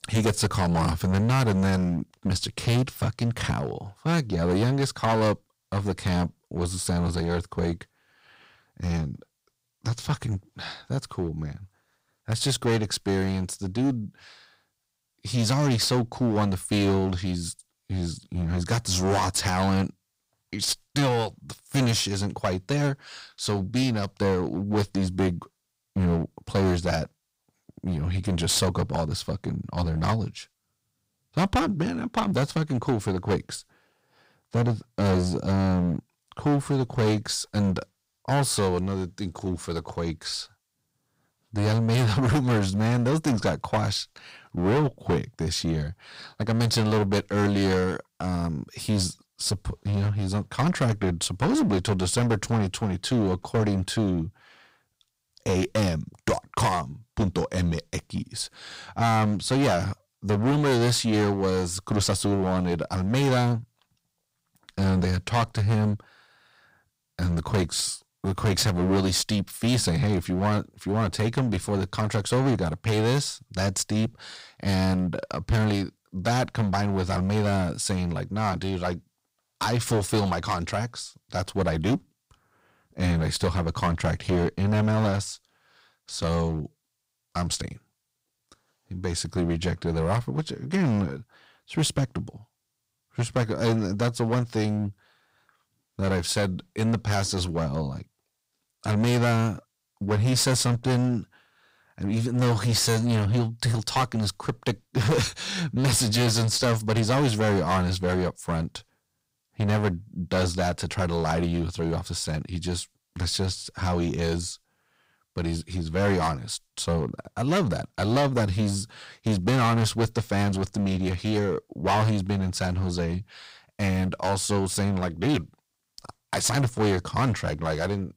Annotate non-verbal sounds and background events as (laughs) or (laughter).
he gets the call more often than not. And then Mr. Cade fucking cowl. Fuck yeah, the youngest call up of the camp was the San Jose earthquake. And that's fucking that's cool, man. That's just great experience. The dude, he's already so cool on the field. He's he's you know, he's got this raw talent. He's still the finish isn't quite there. So being up there with these big, you know, players that you know, he can just soak up all this fucking all their knowledge. So I pop, man, I'm pop that's fucking cool for the Quakes. That is as um cool for the Quakes and also another thing cool for the Quakes. The almeida rumors man those things got quashed real quick this year like i mentioned a little bit earlier um he's you know he's contracted supposedly till december 2022 according to am dot com um, so yeah the rumor this year was cruz azul wanted almeida and they had talked to him and the quakes the quakes have a really steep fee saying, Hey, if you want, if you want to take them before the contract's over, you got to pay this. That's steep." And apparently that combined with Almeida saying like, nah, dude, like, I fulfill my contracts. That's what I do. And I still have a contract here in MLS. So I'm staying. He basically rejected their offer, which again, it's respectable. Respect. And that's the one thing that I've said in the past as well. Like, Almeida, when he says something, I mean, even though he says, you know, he'll he'll talk in his cryptic (laughs) messages and stuff, but he's always very honest, very upfront. He never does that to try to lie to you, or throw you off the scent. He just that's just how he is. But he's he's very honest, so I love that. I love that he's he's been honest with the fans, with the media here while he's been in San Jose, and also saying like, dude, I signed a four year contract. Like I didn't